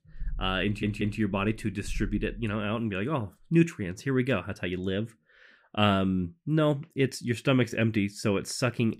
uh, into your body to distribute it, you know, out and be like, oh, nutrients. Here we go. That's how you live. Um, no, it's your stomach's empty. So it's sucking